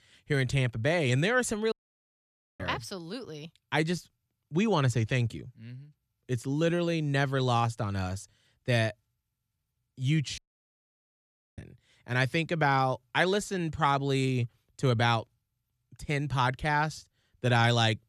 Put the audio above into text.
here in Tampa Bay, and there are some really there. there. Absolutely. I just, we wanna say thank you. Mm-hmm. It's literally never lost on us that you choose listen. And I think about, I listened probably to about, 10 podcasts that I like.